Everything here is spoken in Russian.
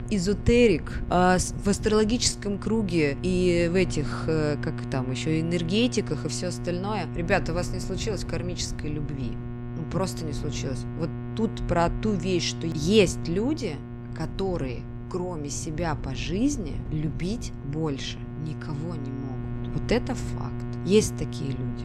эзотерик в астрологическом круге. И в этих, как там еще энергетиках, и все остальное, ребята, у вас не случилось кармической любви. Просто не случилось. Вот тут про ту вещь, что есть люди, которые. Кроме себя по жизни, любить больше никого не могут. Вот это факт. Есть такие